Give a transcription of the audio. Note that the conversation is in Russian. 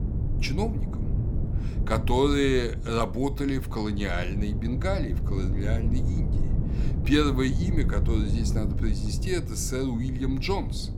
чиновникам, которые работали в колониальной Бенгалии, в колониальной Индии. Первое имя, которое здесь надо произнести, это сэр Уильям Джонс.